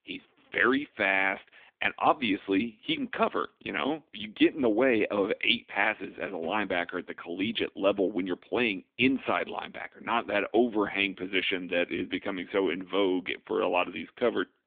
He's very fast. And obviously, he can cover. You know, you get in the way of eight passes as a linebacker at the collegiate level when you're playing inside linebacker, not that overhang position that is becoming so in vogue for a lot of these cover,